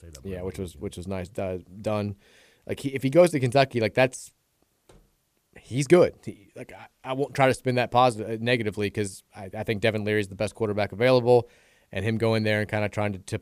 I yeah, which was which was nice done. Like he, if he goes to Kentucky, like that's. He's good. He, like, I, I won't try to spin that positive, negatively because I, I think Devin Leary is the best quarterback available, and him going there and kind of trying to, to